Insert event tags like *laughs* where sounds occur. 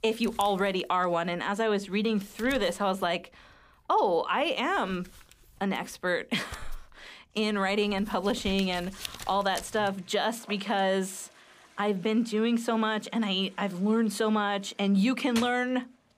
if you already are one. And as I was reading through this, I was like, oh, I am an expert. *laughs* in writing and publishing and all that stuff just because i've been doing so much and I, i've learned so much and you can learn